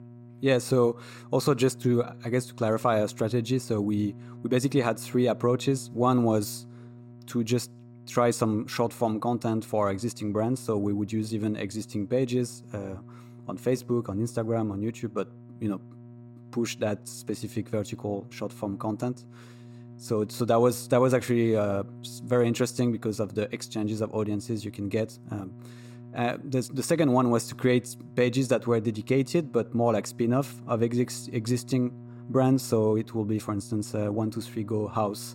yeah so also just to i guess to clarify our strategy so we we basically had three approaches one was to just try some short form content for our existing brands so we would use even existing pages uh, on facebook on instagram on youtube but you know push that specific vertical short form content so so that was that was actually uh, very interesting because of the exchanges of audiences you can get um, uh, the, the second one was to create pages that were dedicated but more like spin-off of exi- existing brands so it will be for instance a one two three go house